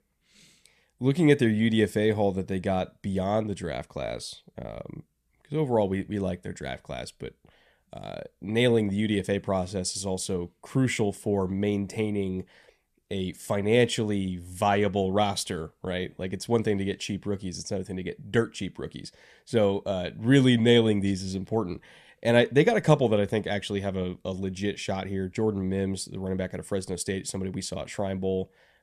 Looking at their UDFA haul that they got beyond the draft class, because um, overall we, we like their draft class, but uh, nailing the UDFA process is also crucial for maintaining a financially viable roster, right? Like it's one thing to get cheap rookies, it's another thing to get dirt cheap rookies. So uh, really nailing these is important. And I, they got a couple that I think actually have a, a legit shot here. Jordan Mims, the running back out of Fresno State, somebody we saw at Shrine Bowl. Uh,